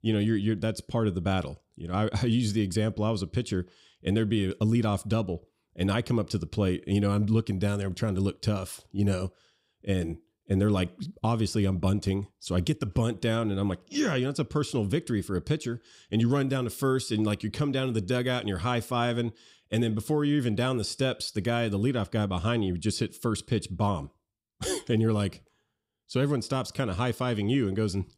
You know, you're, you're that's part of the battle. You know, I, I use the example I was a pitcher and there'd be a leadoff double. And I come up to the plate, you know. I'm looking down there. I'm trying to look tough, you know, and and they're like, obviously, I'm bunting. So I get the bunt down, and I'm like, yeah, you know, it's a personal victory for a pitcher. And you run down to first, and like you come down to the dugout, and you're high fiving, and then before you even down the steps, the guy, the leadoff guy behind you, just hit first pitch bomb, and you're like, so everyone stops kind of high fiving you and goes and